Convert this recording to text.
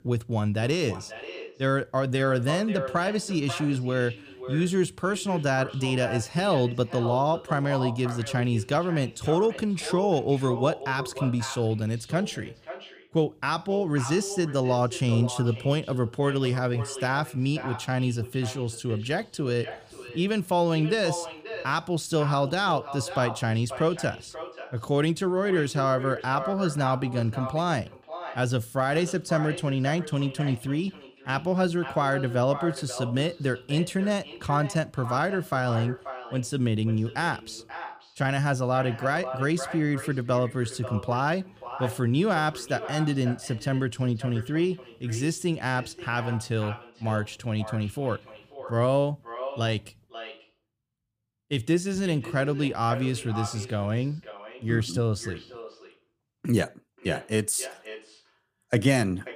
with one that is there are, there are then the privacy issues where users' personal data is held, but the law primarily gives the Chinese government total control over what apps can be sold in its country. Quote, Apple resisted the law change to the point of reportedly having staff meet with Chinese officials to object to it. Even following this, Apple still held out despite Chinese protests. According to Reuters, however, Apple has now begun complying. As of Friday, September 29, 2023, Apple has required developers to submit their internet content provider filing when submitting new apps. China has allowed a gra- grace period for developers to comply, but for new apps that ended in September 2023, existing apps have until March 2024. Bro, like, if this isn't incredibly obvious where this is going, you're mm-hmm. still asleep. Yeah. Yeah. It's. Again,